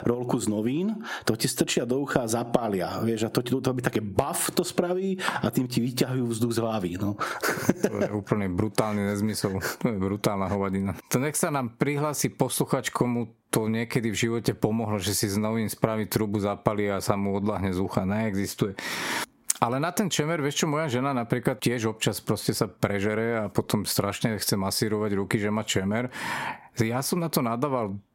rolku z novín, to ti strčia do ucha a zapália, vieš, a to, to by také baf to spraví a tým ti vyťahujú vzduch z hlavy. No. To je úplne brutálny nezmysel. To je brutálna hovadina. To nech sa nám prihlási posluchač, komu to niekedy v živote pomohlo, že si s im spraví trubu, zapali a sa mu odlahne z ucha. Neexistuje. Ale na ten čemer, vieš čo, moja žena napríklad tiež občas proste sa prežere a potom strašne chce masírovať ruky, že má čemer. Ja som na to nadával